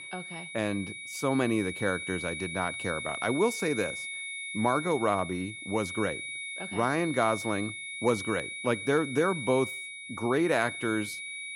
Okay. And so many of the characters I did not care about. I will say this Margot Robbie was great. Okay. Ryan Gosling was great. Like they're they're both great actors.